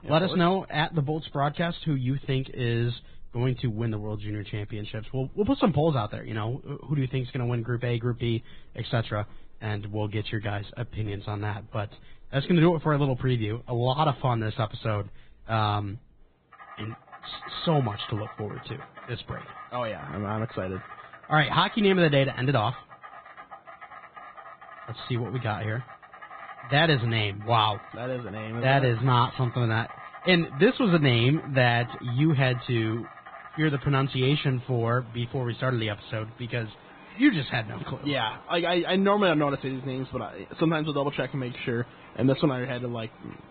let us course. know at the bolts broadcast who you think is going to win the world junior championships we'll, we'll put some polls out there you know who do you think is going to win group a group b etc and we'll get your guys opinions on that but that's going to do it for our little preview a lot of fun this episode um, and s- so much to look forward to this break oh yeah I'm, I'm excited all right hockey name of the day to end it off let's see what we got here that is a name wow that is a name isn't that it? is not something that and this was a name that you had to hear the pronunciation for before we started the episode because you just had no clue yeah i, I, I normally don't know how to say these names but i sometimes will double check and make sure and this one i had to like